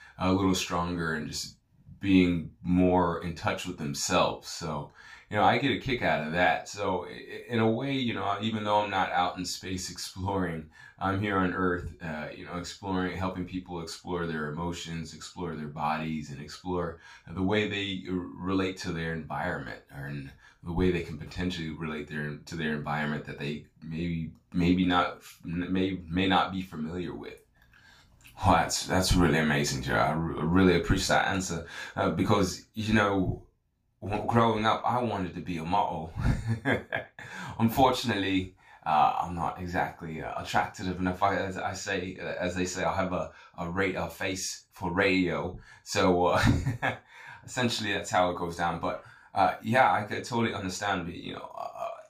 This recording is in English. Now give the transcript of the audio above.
a little stronger and just being more in touch with themselves. So, you know, I get a kick out of that. So, in a way, you know, even though I'm not out in space exploring, I'm here on Earth, uh, you know, exploring, helping people explore their emotions, explore their bodies, and explore the way they r- relate to their environment and the way they can potentially relate their, to their environment that they maybe, maybe not, may, may not be familiar with. Well, that's that's really amazing Joe. I r- really appreciate that answer uh, because you know w- growing up I wanted to be a model. unfortunately uh, I'm not exactly uh, attractive enough I, as I say as they say I have a, a rate of a face for radio so uh, essentially that's how it goes down but uh, yeah I could totally understand but you know uh,